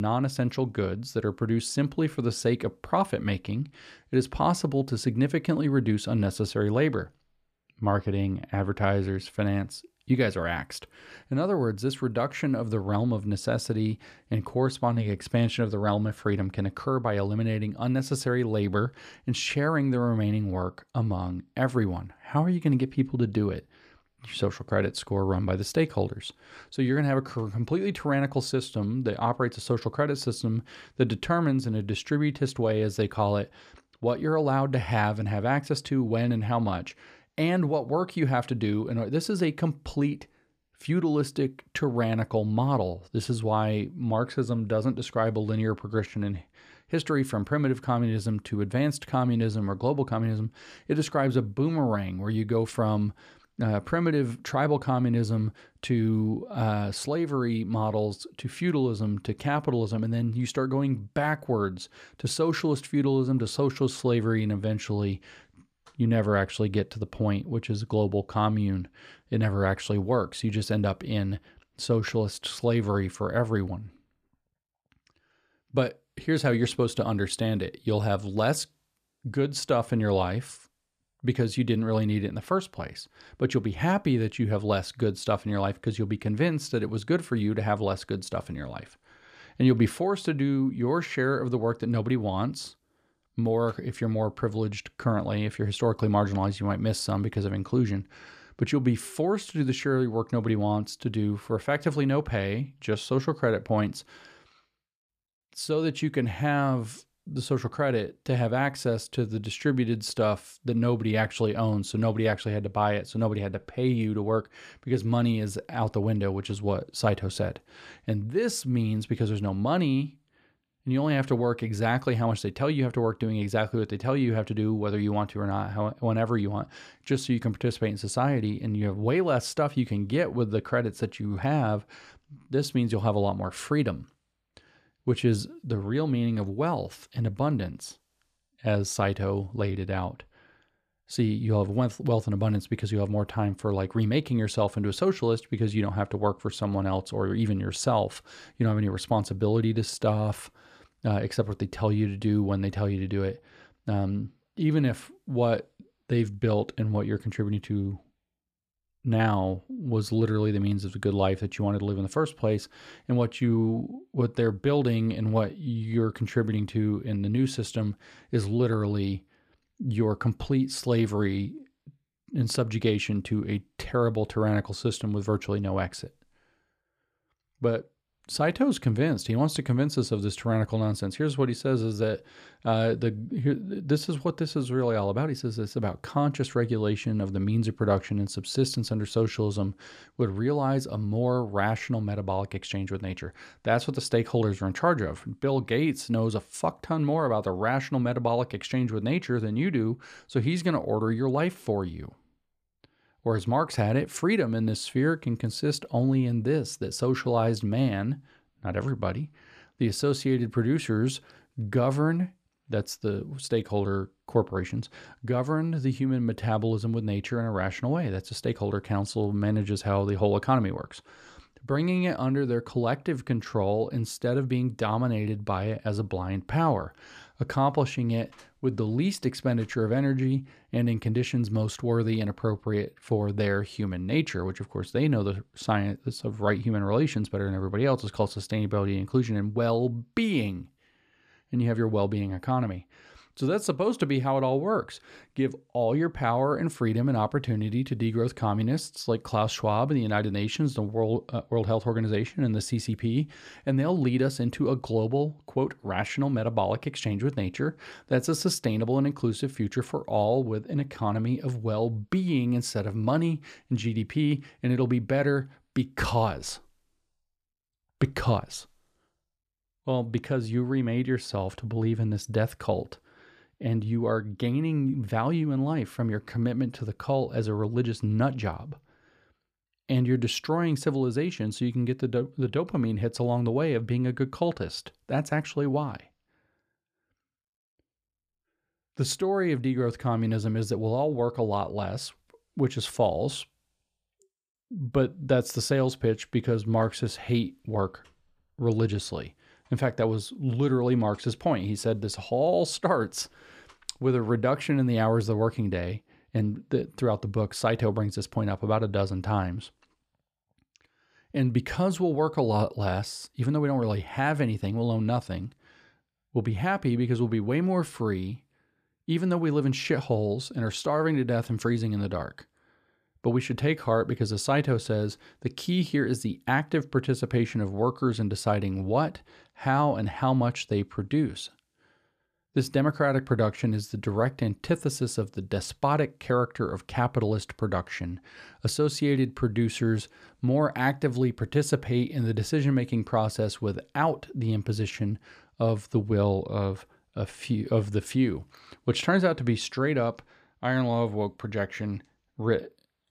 non essential goods that are produced simply for the sake of profit making, it is possible to significantly reduce unnecessary labor. Marketing, advertisers, finance, you guys are axed. In other words, this reduction of the realm of necessity and corresponding expansion of the realm of freedom can occur by eliminating unnecessary labor and sharing the remaining work among everyone. How are you going to get people to do it? Social credit score run by the stakeholders. So, you're going to have a completely tyrannical system that operates a social credit system that determines, in a distributist way, as they call it, what you're allowed to have and have access to, when and how much, and what work you have to do. And this is a complete feudalistic, tyrannical model. This is why Marxism doesn't describe a linear progression in history from primitive communism to advanced communism or global communism. It describes a boomerang where you go from uh, primitive tribal communism to uh, slavery models to feudalism to capitalism and then you start going backwards to socialist feudalism to socialist slavery and eventually you never actually get to the point which is global commune it never actually works you just end up in socialist slavery for everyone but here's how you're supposed to understand it you'll have less good stuff in your life because you didn't really need it in the first place but you'll be happy that you have less good stuff in your life because you'll be convinced that it was good for you to have less good stuff in your life and you'll be forced to do your share of the work that nobody wants more if you're more privileged currently if you're historically marginalized you might miss some because of inclusion but you'll be forced to do the share of the work nobody wants to do for effectively no pay just social credit points so that you can have the social credit to have access to the distributed stuff that nobody actually owns. So nobody actually had to buy it. So nobody had to pay you to work because money is out the window, which is what Saito said. And this means because there's no money and you only have to work exactly how much they tell you have to work, doing exactly what they tell you you have to do, whether you want to or not, whenever you want, just so you can participate in society and you have way less stuff you can get with the credits that you have, this means you'll have a lot more freedom which is the real meaning of wealth and abundance as saito laid it out see you have wealth and abundance because you have more time for like remaking yourself into a socialist because you don't have to work for someone else or even yourself you don't have any responsibility to stuff uh, except what they tell you to do when they tell you to do it um, even if what they've built and what you're contributing to now was literally the means of a good life that you wanted to live in the first place and what you what they're building and what you're contributing to in the new system is literally your complete slavery and subjugation to a terrible tyrannical system with virtually no exit but saito's convinced he wants to convince us of this tyrannical nonsense here's what he says is that uh, the, here, this is what this is really all about he says it's about conscious regulation of the means of production and subsistence under socialism would realize a more rational metabolic exchange with nature that's what the stakeholders are in charge of bill gates knows a fuck ton more about the rational metabolic exchange with nature than you do so he's going to order your life for you or as marx had it freedom in this sphere can consist only in this that socialized man not everybody the associated producers govern that's the stakeholder corporations govern the human metabolism with nature in a rational way that's a stakeholder council manages how the whole economy works bringing it under their collective control instead of being dominated by it as a blind power Accomplishing it with the least expenditure of energy and in conditions most worthy and appropriate for their human nature, which, of course, they know the science of right human relations better than everybody else is called sustainability, inclusion, and well being. And you have your well being economy. So that's supposed to be how it all works. Give all your power and freedom and opportunity to degrowth communists like Klaus Schwab and the United Nations, the World, uh, World Health Organization, and the CCP, and they'll lead us into a global, quote, rational metabolic exchange with nature. That's a sustainable and inclusive future for all with an economy of well being instead of money and GDP. And it'll be better because. Because. Well, because you remade yourself to believe in this death cult. And you are gaining value in life from your commitment to the cult as a religious nut job. And you're destroying civilization so you can get the, do- the dopamine hits along the way of being a good cultist. That's actually why. The story of degrowth communism is that we'll all work a lot less, which is false. But that's the sales pitch because Marxists hate work religiously. In fact, that was literally Marx's point. He said this all starts with a reduction in the hours of the working day. And the, throughout the book, Saito brings this point up about a dozen times. And because we'll work a lot less, even though we don't really have anything, we'll own nothing, we'll be happy because we'll be way more free, even though we live in shitholes and are starving to death and freezing in the dark. But we should take heart because, as Saito says, the key here is the active participation of workers in deciding what, how and how much they produce. This democratic production is the direct antithesis of the despotic character of capitalist production. Associated producers more actively participate in the decision-making process without the imposition of the will of a few of the few, which turns out to be straight up Iron Law of Woke projection writ